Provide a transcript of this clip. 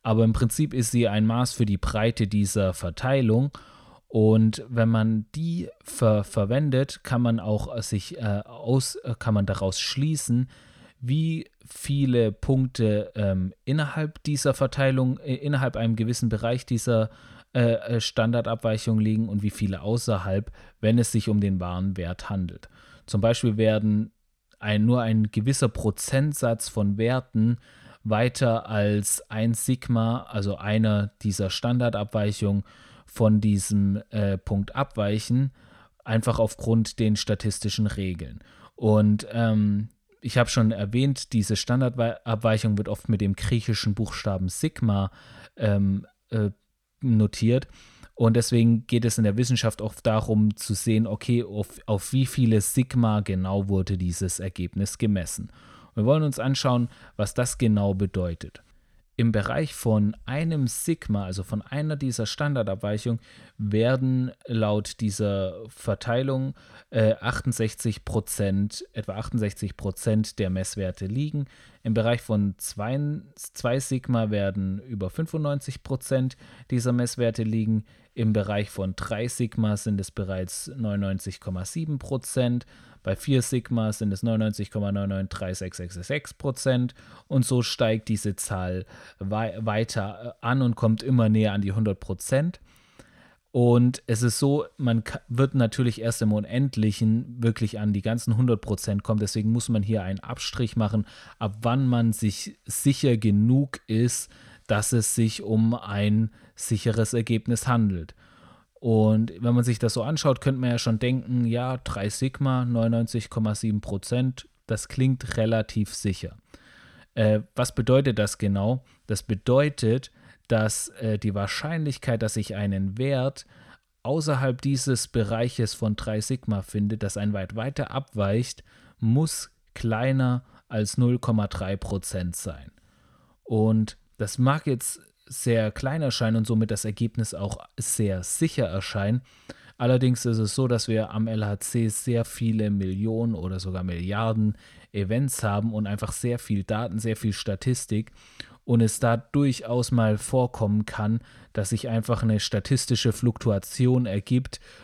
Aber im Prinzip ist sie ein Maß für die Breite dieser Verteilung und wenn man die ver- verwendet, kann man auch sich, äh, aus kann man daraus schließen, wie viele Punkte äh, innerhalb dieser Verteilung äh, innerhalb einem gewissen Bereich dieser äh, Standardabweichung liegen und wie viele außerhalb, wenn es sich um den wahren Wert handelt. Zum Beispiel werden ein, nur ein gewisser Prozentsatz von Werten weiter als ein Sigma, also einer dieser Standardabweichung von diesem äh, Punkt abweichen, einfach aufgrund den statistischen Regeln. Und ähm, ich habe schon erwähnt, diese Standardabweichung wird oft mit dem griechischen Buchstaben Sigma ähm, äh, notiert. Und deswegen geht es in der Wissenschaft oft darum zu sehen, okay, auf, auf wie viele Sigma genau wurde dieses Ergebnis gemessen. Wir wollen uns anschauen, was das genau bedeutet. Im Bereich von einem Sigma, also von einer dieser Standardabweichung, werden laut dieser Verteilung äh, 68%, etwa 68% der Messwerte liegen. Im Bereich von zwei, zwei Sigma werden über 95% dieser Messwerte liegen. Im Bereich von 3 Sigma sind es bereits 99,7%. Bei 4 Sigma sind es 99,993666%. Und so steigt diese Zahl we- weiter an und kommt immer näher an die 100%. Prozent. Und es ist so, man k- wird natürlich erst im Unendlichen wirklich an die ganzen 100% Prozent kommen. Deswegen muss man hier einen Abstrich machen, ab wann man sich sicher genug ist dass es sich um ein sicheres Ergebnis handelt. Und wenn man sich das so anschaut, könnte man ja schon denken, ja, 3 Sigma, 99,7 Prozent, das klingt relativ sicher. Äh, was bedeutet das genau? Das bedeutet, dass äh, die Wahrscheinlichkeit, dass ich einen Wert außerhalb dieses Bereiches von 3 Sigma finde, das ein weit weiter abweicht, muss kleiner als 0,3 Prozent sein. Und das mag jetzt sehr klein erscheinen und somit das Ergebnis auch sehr sicher erscheinen. Allerdings ist es so, dass wir am LHC sehr viele Millionen oder sogar Milliarden Events haben und einfach sehr viel Daten, sehr viel Statistik. Und es da durchaus mal vorkommen kann, dass sich einfach eine statistische Fluktuation ergibt,